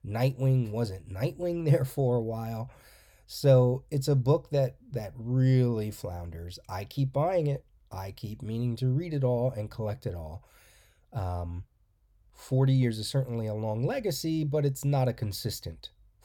nightwing wasn't nightwing there for a while so it's a book that that really flounders i keep buying it i keep meaning to read it all and collect it all um, forty years is certainly a long legacy, but it's not a consistent